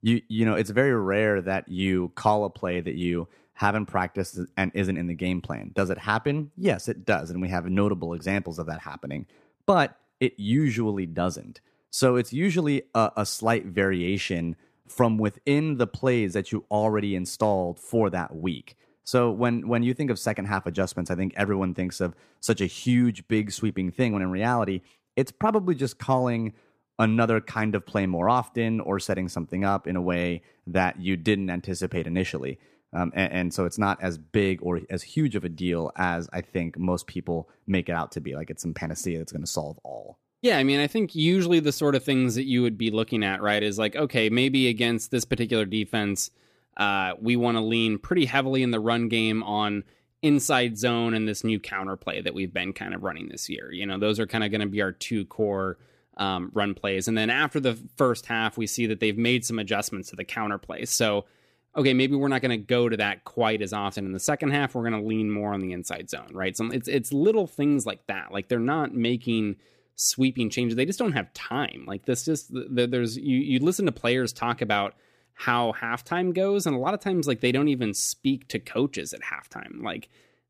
You you know it's very rare that you call a play that you haven't practiced and isn't in the game plan. Does it happen? Yes, it does, and we have notable examples of that happening. But it usually doesn't. So it's usually a, a slight variation. From within the plays that you already installed for that week. So, when, when you think of second half adjustments, I think everyone thinks of such a huge, big, sweeping thing. When in reality, it's probably just calling another kind of play more often or setting something up in a way that you didn't anticipate initially. Um, and, and so, it's not as big or as huge of a deal as I think most people make it out to be. Like, it's some panacea that's going to solve all. Yeah, I mean, I think usually the sort of things that you would be looking at, right, is like, okay, maybe against this particular defense, uh, we want to lean pretty heavily in the run game on inside zone and this new counter play that we've been kind of running this year. You know, those are kind of going to be our two core um, run plays. And then after the first half, we see that they've made some adjustments to the counter play. So, okay, maybe we're not going to go to that quite as often in the second half. We're going to lean more on the inside zone, right? So it's it's little things like that. Like they're not making. Sweeping changes. They just don't have time. Like this, just there's you. You listen to players talk about how halftime goes, and a lot of times, like they don't even speak to coaches at halftime. Like